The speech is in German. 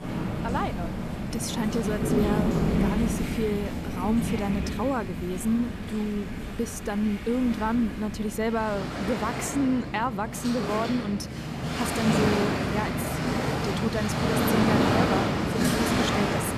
alleine. Das scheint dir ja so, als wäre gar nicht so viel Raum für deine Trauer gewesen. Du bist dann irgendwann natürlich selber gewachsen, erwachsen geworden und hast dann so, ja, als der Tod deines Bruders zehn Jahre her war, für dich festgestellt, dass